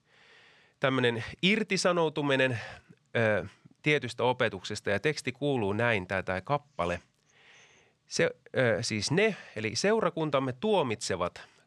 tämmöinen irtisanoutuminen ö, tietystä opetuksesta ja teksti kuuluu näin, tämä kappale. Se, ö, siis ne, eli seurakuntamme tuomitsevat